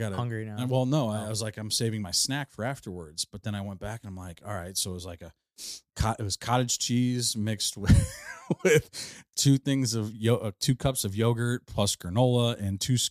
hungry now." I- well, no, no. I-, I was like, "I'm saving my snack for afterwards." But then I went back and I'm like, "All right." So it was like a co- it was cottage cheese mixed with with two things of yo- uh, two cups of yogurt plus granola and two